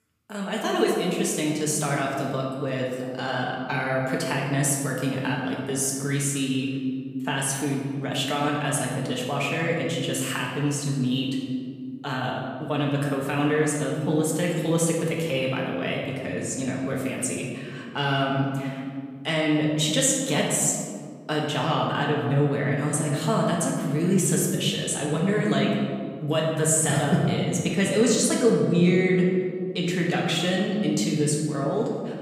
Um, I thought it was interesting to start off the book with uh, our protagonist working at like this greasy fast food restaurant as like a dishwasher, and she just happens to meet uh, one of the co-founders of Holistic, Holistic with a K, by the way, because you know we're fancy. Um, and she just gets a job out of nowhere. And I was like, huh, that's like really suspicious. I wonder like what the setup is because it was just like a weird introduction into this world.